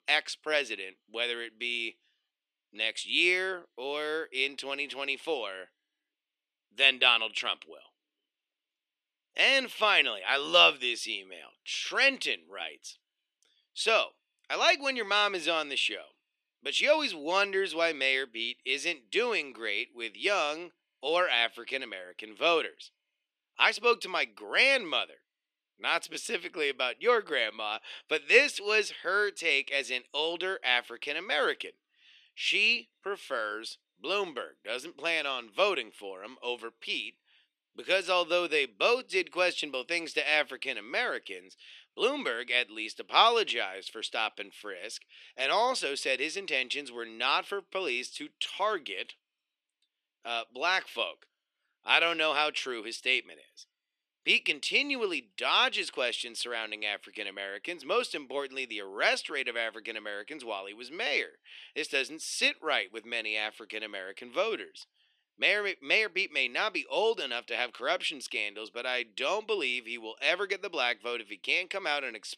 ex president, whether it be next year or in 2024, than Donald Trump will. And finally, I love this email. Trenton writes So I like when your mom is on the show, but she always wonders why Mayor Beat isn't doing great with young or African American voters. I spoke to my grandmother. Not specifically about your grandma, but this was her take as an older African American. She prefers Bloomberg, doesn't plan on voting for him over Pete, because although they both did questionable things to African Americans, Bloomberg at least apologized for stop and frisk and also said his intentions were not for police to target uh, black folk. I don't know how true his statement is. Pete continually dodges questions surrounding African Americans, most importantly, the arrest rate of African Americans while he was mayor. This doesn't sit right with many African American voters. Mayor, mayor Pete may not be old enough to have corruption scandals, but I don't believe he will ever get the black vote if he can't come out and